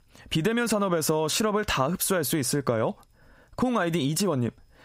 비대면 산업에서 실업을 다 흡수할 수 있을까요? 콩 아이디 이지원 님.